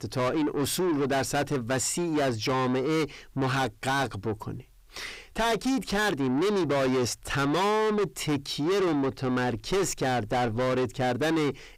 تا این اصول رو در سطح وسیعی از جامعه محقق بکنه تأکید کردیم نمی بایست تمام تکیه رو متمرکز کرد در وارد کردن